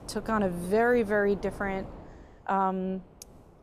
took on a very, very different um,